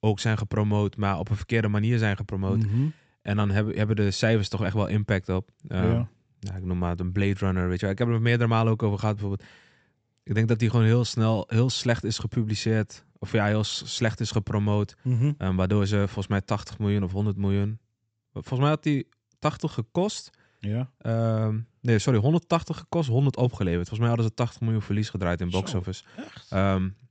ook zijn gepromoot, maar op een verkeerde manier zijn gepromoot. Mm-hmm. En dan heb- hebben de cijfers toch echt wel impact op, um, ja. nou, ik noem maar het een Blade Runner, weet je. Ik heb er meerdere malen ook over gehad, bijvoorbeeld. Ik denk dat die gewoon heel snel heel slecht is gepubliceerd. of ja, heel slecht is gepromoot. Mm-hmm. Um, waardoor ze volgens mij 80 miljoen of 100 miljoen. volgens mij had die 80 gekost. Ja. Um, nee, sorry, 180 gekost, 100 opgeleverd. Volgens mij hadden ze 80 miljoen verlies gedraaid in box office. Um,